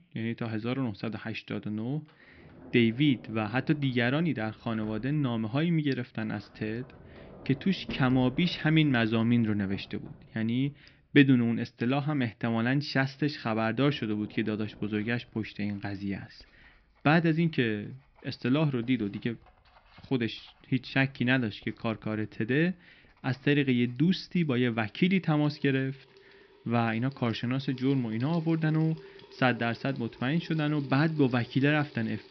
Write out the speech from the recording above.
یعنی تا 1989 دیوید و حتی دیگرانی در خانواده نامه هایی می گرفتن از تد که توش کمابیش همین مزامین رو نوشته بود یعنی بدون اون اصطلاح هم احتمالا شستش خبردار شده بود که داداش بزرگش پشت این قضیه است بعد از اینکه اصطلاح رو دید و دیگه خودش هیچ شکی نداشت که کارکار کار تده از طریق یه دوستی با یه وکیلی تماس گرفت و اینا کارشناس جرم و اینا آوردن و صد درصد مطمئن شدن و بعد با وکیل رفتن اف